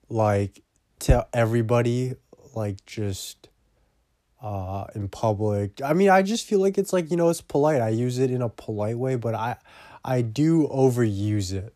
like tell everybody, like just uh, in public i mean i just feel like it's like you know it's polite i use it in a polite way but i i do overuse it